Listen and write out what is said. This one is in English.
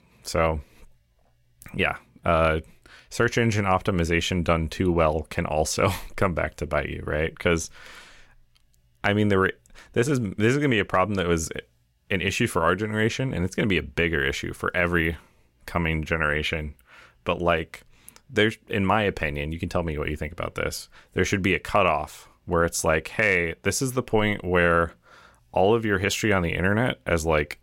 So, yeah. Uh, Search engine optimization done too well can also come back to bite you, right? Because, I mean, there. Re- this is this is gonna be a problem that was an issue for our generation, and it's gonna be a bigger issue for every coming generation. But like, there's, in my opinion, you can tell me what you think about this. There should be a cutoff where it's like, hey, this is the point where all of your history on the internet as like